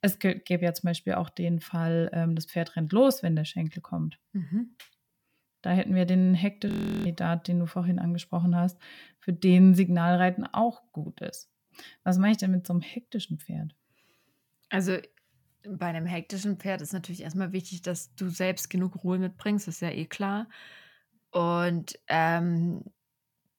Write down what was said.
es g- gäbe ja zum Beispiel auch den Fall, ähm, das Pferd rennt los, wenn der Schenkel kommt. Mhm. Da hätten wir den hektischen Kandidat, den du vorhin angesprochen hast, für den Signalreiten auch gut ist. Was mache ich denn mit so einem hektischen Pferd? Also, bei einem hektischen Pferd ist natürlich erstmal wichtig, dass du selbst genug Ruhe mitbringst, das ist ja eh klar. Und ähm,